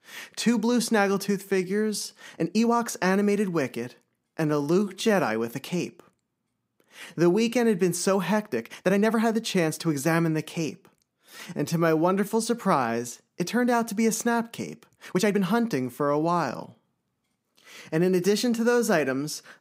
Two blue snaggletooth figures, an Ewok's animated wicket, and a Luke Jedi with a cape. The weekend had been so hectic that I never had the chance to examine the cape, and to my wonderful surprise, it turned out to be a snap cape, which I had been hunting for a while. And in addition to those items,